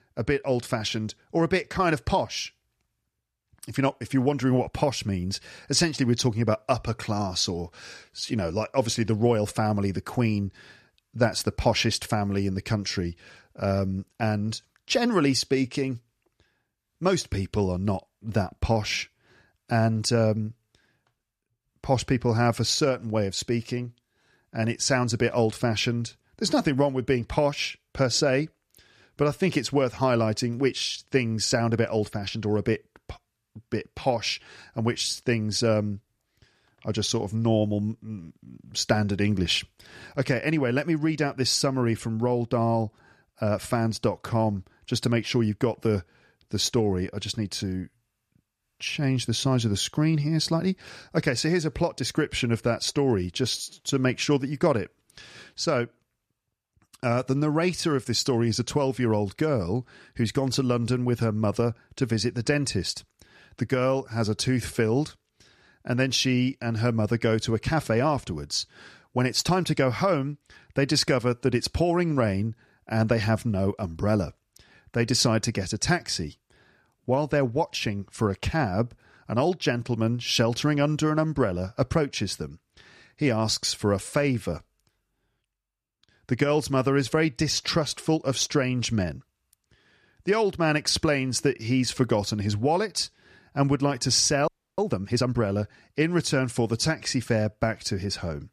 a bit old fashioned or a bit kind of posh. If you're not, if you're wondering what posh means, essentially we're talking about upper class, or you know, like obviously the royal family, the queen. That's the poshest family in the country, um, and generally speaking, most people are not that posh, and um, posh people have a certain way of speaking, and it sounds a bit old-fashioned. There's nothing wrong with being posh per se, but I think it's worth highlighting which things sound a bit old-fashioned or a bit. Bit posh, and which things um, are just sort of normal, standard English. Okay, anyway, let me read out this summary from roldalfans.com uh, just to make sure you've got the the story. I just need to change the size of the screen here slightly. Okay, so here's a plot description of that story just to make sure that you've got it. So, uh, the narrator of this story is a 12 year old girl who's gone to London with her mother to visit the dentist. The girl has a tooth filled, and then she and her mother go to a cafe afterwards. When it's time to go home, they discover that it's pouring rain and they have no umbrella. They decide to get a taxi. While they're watching for a cab, an old gentleman sheltering under an umbrella approaches them. He asks for a favour. The girl's mother is very distrustful of strange men. The old man explains that he's forgotten his wallet. And would like to sell them his umbrella in return for the taxi fare back to his home.